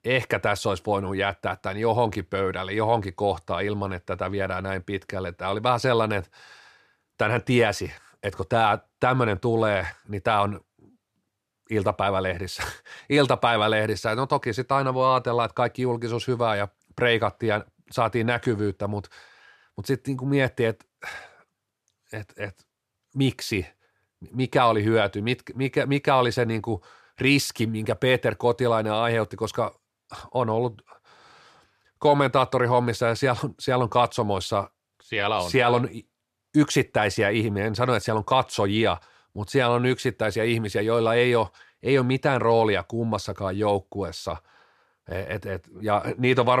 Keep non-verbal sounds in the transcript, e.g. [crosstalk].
Ehkä tässä olisi voinut jättää tämän johonkin pöydälle, johonkin kohtaan, ilman että tätä viedään näin pitkälle. Tämä oli vähän sellainen, että hän tiesi, että kun tämä, tämmöinen tulee, niin tämä on iltapäivälehdissä. [laughs] iltapäivälehdissä. Et no toki sitten aina voi ajatella, että kaikki julkisuus hyvää ja preikatti ja saatiin näkyvyyttä, mutta mut sitten niinku että et, et, et, miksi, mikä oli hyöty, mit, mikä, mikä, oli se niinku riski, minkä Peter Kotilainen aiheutti, koska on ollut kommentaattori hommissa ja siellä on, siellä on katsomoissa, siellä on. siellä tämä. on yksittäisiä ihmisiä, en sano, että siellä on katsojia, mutta siellä on yksittäisiä ihmisiä, joilla ei ole, ei ole mitään roolia kummassakaan joukkuessa. Et, et, ja niitä on